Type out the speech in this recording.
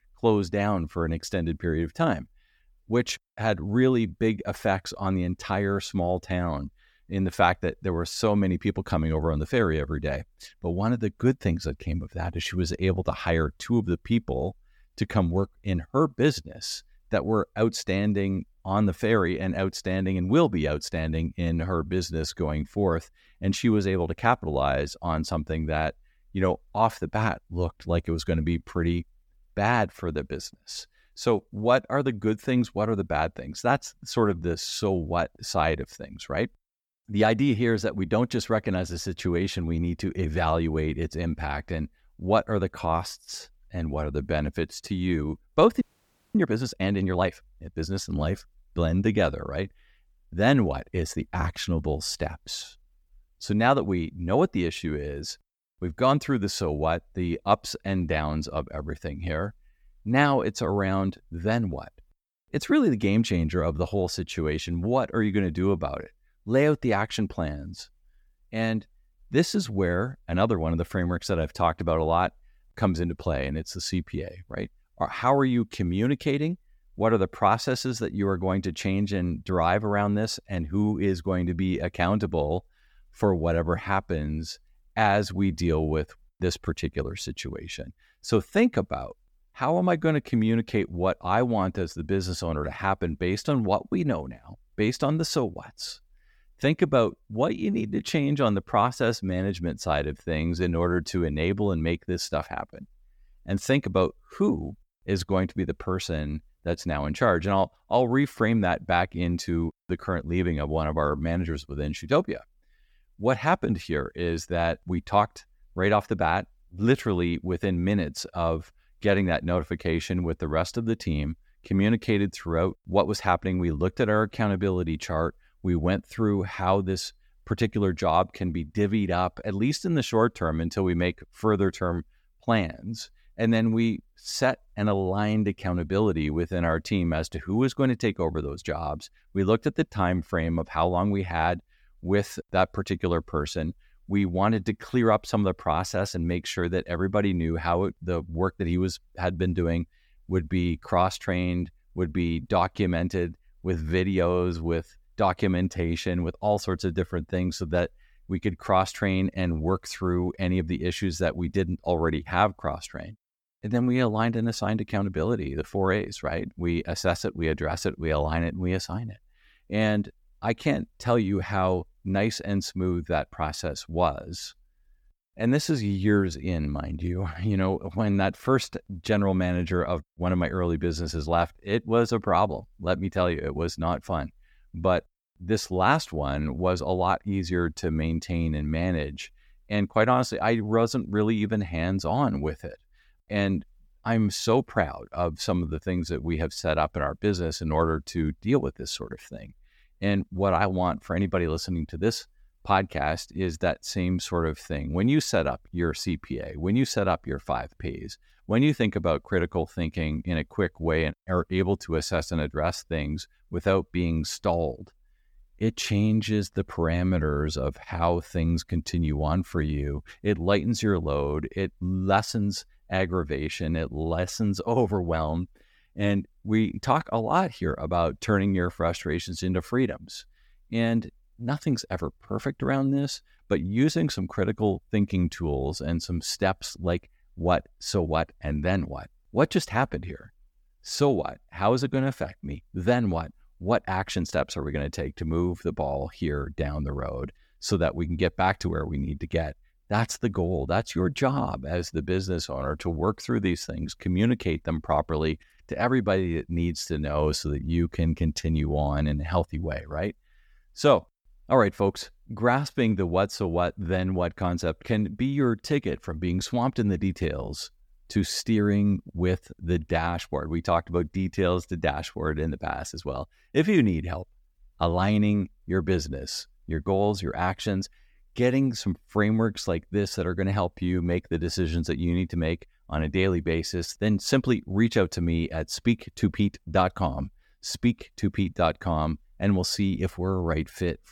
closed down for an extended period of time, which had really big effects on the entire small town. In the fact that there were so many people coming over on the ferry every day. But one of the good things that came of that is she was able to hire two of the people to come work in her business that were outstanding on the ferry and outstanding and will be outstanding in her business going forth. And she was able to capitalize on something that, you know, off the bat looked like it was going to be pretty bad for the business. So, what are the good things? What are the bad things? That's sort of the so what side of things, right? the idea here is that we don't just recognize the situation we need to evaluate its impact and what are the costs and what are the benefits to you both in your business and in your life if business and life blend together right then what is the actionable steps so now that we know what the issue is we've gone through the so what the ups and downs of everything here now it's around then what it's really the game changer of the whole situation what are you going to do about it Lay out the action plans. And this is where another one of the frameworks that I've talked about a lot comes into play, and it's the CPA, right? How are you communicating? What are the processes that you are going to change and drive around this? And who is going to be accountable for whatever happens as we deal with this particular situation? So think about how am I going to communicate what I want as the business owner to happen based on what we know now, based on the so what's think about what you need to change on the process management side of things in order to enable and make this stuff happen and think about who is going to be the person that's now in charge and i'll, I'll reframe that back into the current leaving of one of our managers within shutopia what happened here is that we talked right off the bat literally within minutes of getting that notification with the rest of the team communicated throughout what was happening we looked at our accountability chart we went through how this particular job can be divvied up, at least in the short term, until we make further term plans. and then we set an aligned accountability within our team as to who was going to take over those jobs. we looked at the time frame of how long we had with that particular person. we wanted to clear up some of the process and make sure that everybody knew how it, the work that he was had been doing would be cross-trained, would be documented with videos, with Documentation with all sorts of different things so that we could cross train and work through any of the issues that we didn't already have cross trained. And then we aligned and assigned accountability, the four A's, right? We assess it, we address it, we align it, and we assign it. And I can't tell you how nice and smooth that process was. And this is years in, mind you, you know, when that first general manager of one of my early businesses left, it was a problem. Let me tell you, it was not fun. But this last one was a lot easier to maintain and manage. And quite honestly, I wasn't really even hands on with it. And I'm so proud of some of the things that we have set up in our business in order to deal with this sort of thing. And what I want for anybody listening to this. Podcast is that same sort of thing. When you set up your CPA, when you set up your five P's, when you think about critical thinking in a quick way and are able to assess and address things without being stalled, it changes the parameters of how things continue on for you. It lightens your load, it lessens aggravation, it lessens overwhelm. And we talk a lot here about turning your frustrations into freedoms. And Nothing's ever perfect around this, but using some critical thinking tools and some steps like what, so what, and then what? What just happened here? So what? How is it going to affect me? Then what? What action steps are we going to take to move the ball here down the road so that we can get back to where we need to get? That's the goal. That's your job as the business owner to work through these things, communicate them properly to everybody that needs to know so that you can continue on in a healthy way, right? So, all right folks grasping the what's so a what then what concept can be your ticket from being swamped in the details to steering with the dashboard we talked about details to dashboard in the past as well if you need help aligning your business your goals your actions getting some frameworks like this that are going to help you make the decisions that you need to make on a daily basis then simply reach out to me at speak 2 speak2pete.com, speak2pete.com. And we'll see if we're a right fit